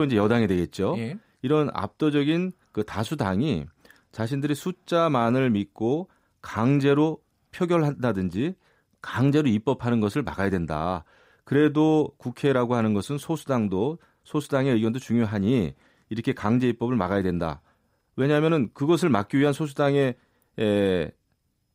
이제 여당이 되겠죠. 예. 이런 압도적인 그 다수당이 자신들이 숫자만을 믿고 강제로 표결한다든지 강제로 입법하는 것을 막아야 된다. 그래도 국회라고 하는 것은 소수당도 소수당의 의견도 중요하니 이렇게 강제 입법을 막아야 된다. 왜냐하면 그것을 막기 위한 소수당의